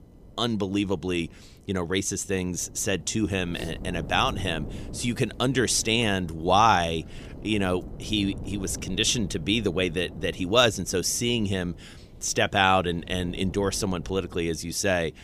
unbelievably you know racist things said to him and, and about him so you can understand why you know he he was conditioned to be the way that, that he was and so seeing him step out and and endorse someone politically as you say